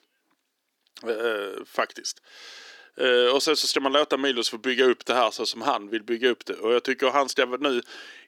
faktiskt. Eh, och sen så ska man låta Milos få bygga upp det här så som han vill bygga upp det. Och jag tycker att han ska nu,